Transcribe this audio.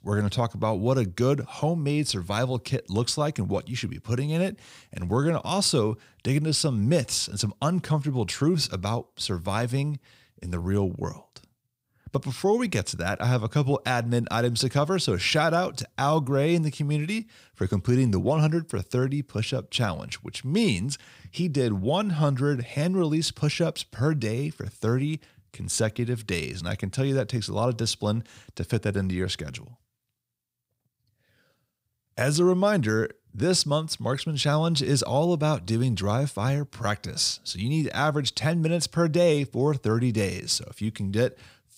We're going to talk about what a good homemade survival kit looks like and what you should be putting in it. And we're going to also dig into some myths and some uncomfortable truths about surviving in the real world. But before we get to that, I have a couple admin items to cover. So shout out to Al Gray in the community for completing the 100 for 30 push-up challenge, which means he did 100 hand-release push-ups per day for 30 consecutive days. And I can tell you that takes a lot of discipline to fit that into your schedule. As a reminder, this month's Marksman Challenge is all about doing dry-fire practice. So you need to average 10 minutes per day for 30 days. So if you can get